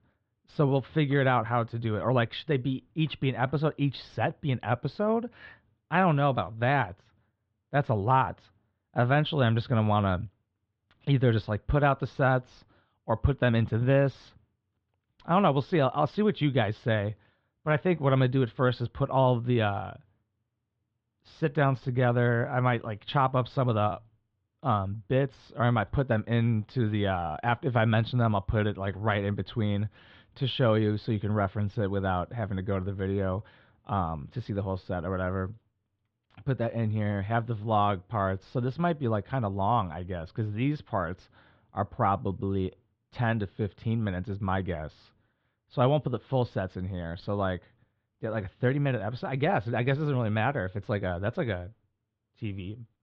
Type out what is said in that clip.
so we'll figure it out how to do it or like should they be each be an episode each set be an episode i don't know about that that's a lot eventually i'm just going to want to either just like put out the sets or put them into this I don't know. We'll see. I'll, I'll see what you guys say, but I think what I'm gonna do at first is put all of the uh, sit downs together. I might like chop up some of the um, bits, or I might put them into the uh, after if I mention them. I'll put it like right in between to show you, so you can reference it without having to go to the video um, to see the whole set or whatever. Put that in here. Have the vlog parts. So this might be like kind of long, I guess, because these parts are probably 10 to 15 minutes, is my guess so i won't put the full sets in here so like get, like a 30 minute episode i guess i guess it doesn't really matter if it's like a that's like a tv